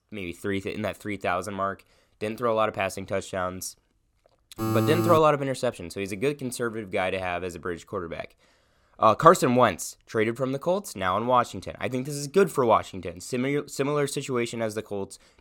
maybe three th- in that three thousand mark. Didn't throw a lot of passing touchdowns, but didn't throw a lot of interceptions. So he's a good conservative guy to have as a bridge quarterback. Uh, Carson Wentz traded from the Colts, now in Washington. I think this is good for Washington. Similar similar situation as the Colts,